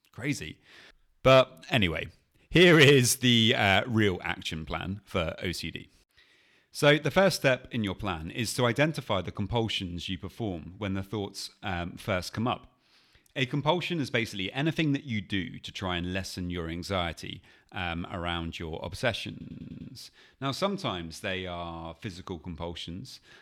crazy but anyway here is the uh, real action plan for ocd so, the first step in your plan is to identify the compulsions you perform when the thoughts um, first come up. A compulsion is basically anything that you do to try and lessen your anxiety um, around your obsessions. Now, sometimes they are physical compulsions,